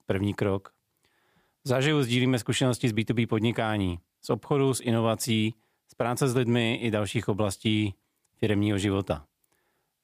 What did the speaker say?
první krok. V sdílíme zkušenosti z B2B podnikání, z obchodu, s inovací, z práce s lidmi i dalších oblastí firmního života.